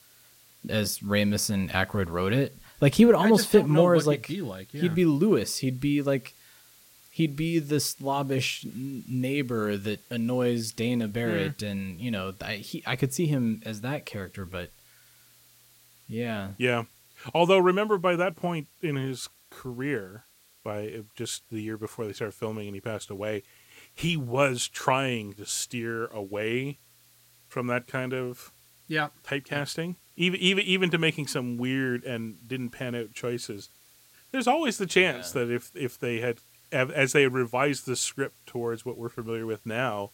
as Ramis and Aykroyd wrote it. Like he would almost I just fit don't know more what as he'd like, be like yeah. he'd be Lewis. He'd be like. He'd be the slobbish neighbor that annoys Dana Barrett, yeah. and you know, I he, I could see him as that character, but yeah, yeah. Although, remember, by that point in his career, by just the year before they started filming, and he passed away, he was trying to steer away from that kind of yeah typecasting, yeah. even even even to making some weird and didn't pan out choices. There's always the chance yeah. that if if they had as they revised the script towards what we're familiar with now